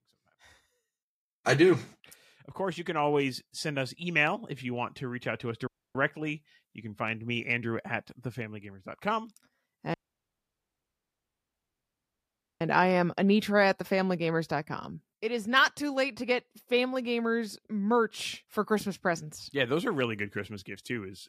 sometimes i do of course you can always send us email if you want to reach out to us directly you can find me andrew at thefamilygamers.com and i am anitra at thefamilygamers.com it is not too late to get family gamers merch for christmas presents yeah those are really good christmas gifts too is